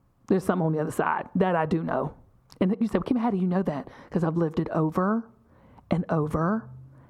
there's something on the other side that I do know. And you say, well, Kim, how do you know that? Because I've lived it over and over